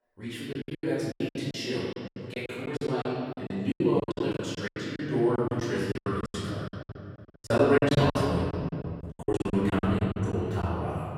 Reach for the beer that's made to chill. Get Coors Light in the new look, delivered straight to your door with Drizzly or Instacart. Celebrate responsibly. Coors Brewing Company, Golden, Colorado.